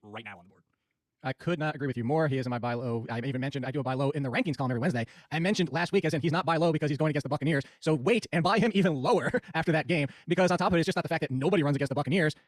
right now on the board I could not agree with you more. He is in my by low. I even mentioned I do a by low in the rankings column every Wednesday. I mentioned last week, as in he's not by low because he's going against the Buccaneers. So wait and buy him even lower after that game. Because on top of it, it's just not the fact that nobody runs against the Buccaneers.